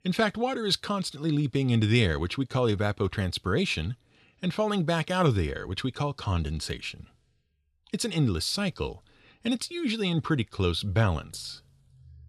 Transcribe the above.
In fact, water is constantly leaping into the air, which we call evapotranspiration, and falling back out of the air, which we call condensation. It's an endless cycle, and it's usually in pretty close balance.